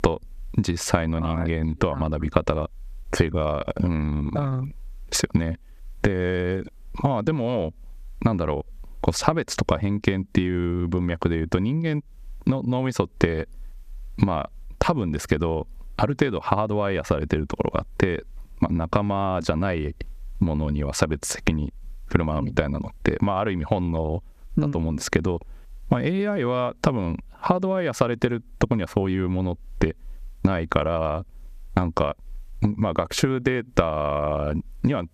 と実際の人間とは学び方が違、はい、うんですよね。でまあでもなんだろうこう差別とか偏見っていう文脈で言うと人間の脳みそってまあ多分ですけどある程度ハードワイヤーされてるところがあってまあ仲間じゃないものには差別的に振る舞うみたいなのってまあ,ある意味本能だと思うんですけどまあ AI は多分ハードワイヤーされてるところにはそういうものってないからなんかまあ学習データには